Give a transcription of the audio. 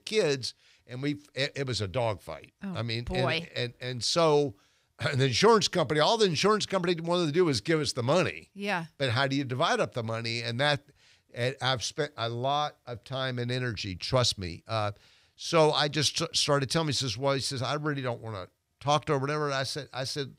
kids and we it, it was a dog fight oh, I mean boy and and, and so and the insurance company all the insurance company wanted to do was give us the money yeah but how do you divide up the money and that and I've spent a lot of time and energy trust me uh so I just t- started telling me says well he says I really don't want to talk to her whatever and I said I said